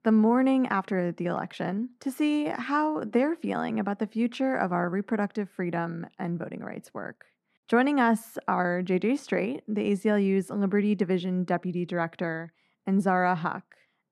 the morning after the election to see how they're feeling about the future of our reproductive freedom and voting rights work. Joining us are JJ Strait, the ACLU's Liberty Division Deputy Director, and Zara Huck,